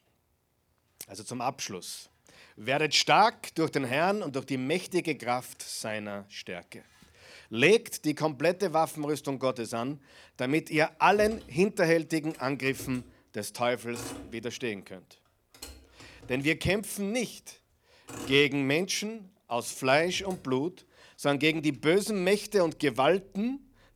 Also zum Abschluss. Werdet stark durch den Herrn und durch die mächtige Kraft seiner Stärke legt die komplette Waffenrüstung Gottes an, damit ihr allen hinterhältigen Angriffen des Teufels widerstehen könnt. Denn wir kämpfen nicht gegen Menschen aus Fleisch und Blut, sondern gegen die bösen Mächte und Gewalten